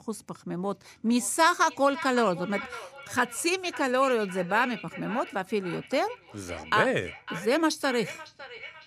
פחמימות, מסך הכל קלוריות, זאת אומרת, חצי מקלוריות זה בא מפחמימות ואפילו יותר, זה, הרבה. ה- זה מה שצריך.